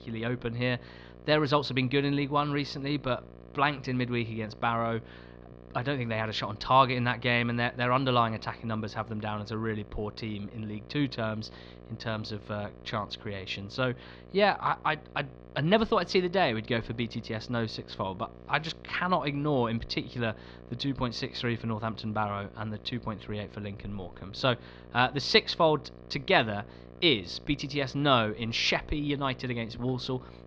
open here. Their results have been good in League One recently, but blanked in midweek against Barrow i don't think they had a shot on target in that game and their, their underlying attacking numbers have them down as a really poor team in league two terms in terms of uh, chance creation so yeah I, I, I, I never thought i'd see the day we'd go for btt's no sixfold but i just cannot ignore in particular the 2.63 for northampton barrow and the 2.38 for lincoln morecambe so uh, the sixfold together is BTTS no in Sheppey United against Walsall,